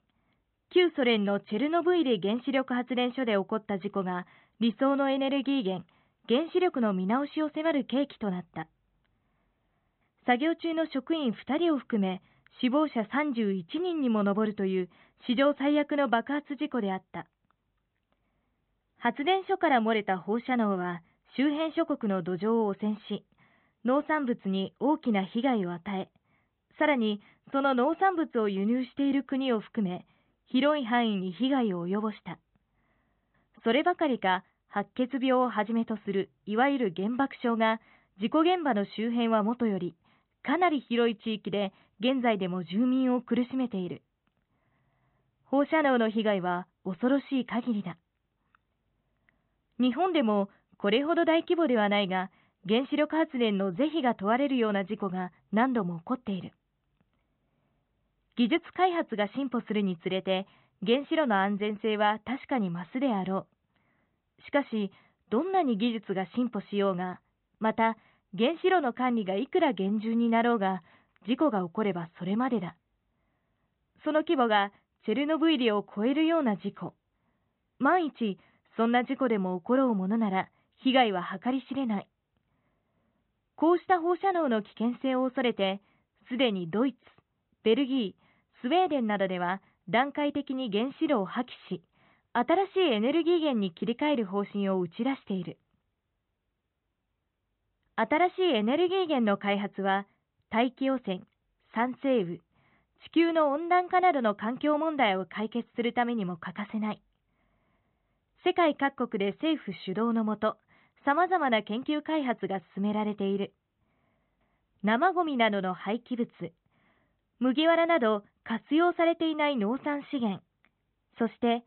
、旧ソ連のチェルノブイリ原子力発電所で起こった事故が、理想のエネルギー源、原子力の見直しを迫る契機となった。作業中の職員2人を含め、死亡者31人にも上るという史上最悪の爆発事故であった。発電所から漏れた放射能は周辺諸国の土壌を汚染し、農産物に大きな被害を与え、さらにその農産物を輸入している国を含め、広い範囲に被害を及ぼした。そればかりか、白血病をはじめとするいわゆる原爆症が事故現場の周辺は元より、かなり広い地域で現在でも住民を苦しめている。放射能の被害は恐ろしい限りだ。日本でもこれほど大規模ではないが原子力発電の是非が問われるような事故が何度も起こっている。技術開発が進歩するにつれて原子炉の安全性は確かに増すであろう。しかし、どんなに技術が進歩しようが、また、原子炉の管理がいくら厳重になろうが、事故が起こればそれまでだ。その規模がチェルノブイリを超えるような事故。万一、そんな事故でも起ころうものなら、被害は計り知れない。こうした放射能の危険性を恐れて、すでにドイツ、ベルギー、スウェーデンなどでは、段階的に原子炉を破棄し、新しいエネルギー源に切り替える方針を打ち出している。新しいエネルギー源の開発は、大気汚染、酸性雨、地球の温暖化などの環境問題を解決するためにも欠かせない。世界各国で政府主導のもと、様々な研究開発が進められている。生ゴミなどの廃棄物、麦わらなど活用されていない農産資源、そして